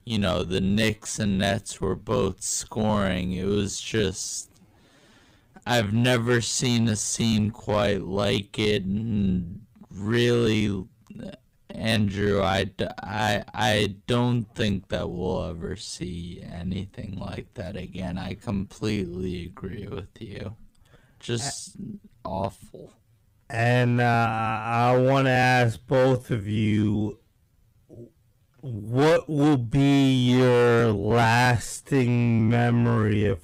you know, the Knicks and Nets were both scoring. It was just, I've never seen a scene quite like it. And really, Andrew, I, I, I don't think that we'll ever see anything like that again. I completely agree with you. Just awful. And uh, I want to ask both of you what will be your lasting memory